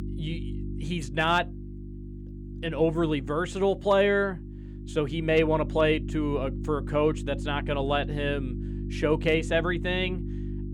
He's not an overly versatile player, so he may want to play to a, for a coach that's not going to let him showcase everything.